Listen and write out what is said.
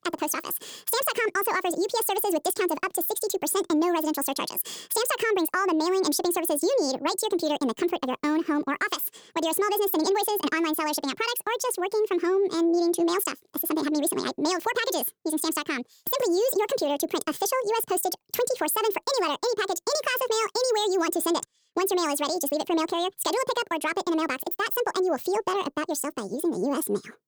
at the post office. Stamps.com also offers UPS services with discounts of up to 62% and no residential surcharges. Stamps.com brings all the mailing and shipping services you need right to your computer in the comfort of your own home or office. Whether you're a small business sending invoices, an online seller shipping out products, or just working from home and needing to mail stuff. This is something that happened to me recently. I mailed four packages. Using stamps.com. Simply use your computer to print official U.S. postage 24 7 for any letter, any package, any class of mail, anywhere you want to send it. Once your mail is ready, just leave it for a mail carrier, schedule a pickup, or drop it in a mailbox. It's that simple, and you will feel better about yourself by using the U.S. mail.